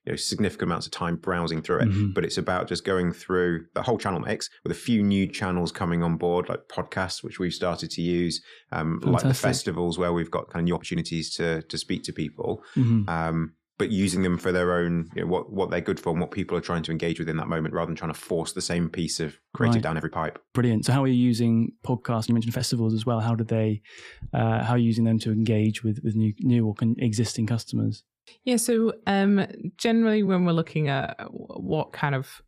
know, significant amounts of time browsing through it. Mm-hmm. But it's about just going through the whole channel mix with a few new channels coming on board, like podcasts, which we've started to use, um, Fantastic. like the festivals where we've got kind of new opportunities to, to speak to people, mm-hmm. um, but using them for their own, you know, what what they're good for and what people are trying to engage with in that moment rather than trying to force the same piece of creative right. down every pipe brilliant so how are you using podcasts you mentioned festivals as well how do they uh, how are you using them to engage with with new, new or can existing customers yeah so um generally when we're looking at what kind of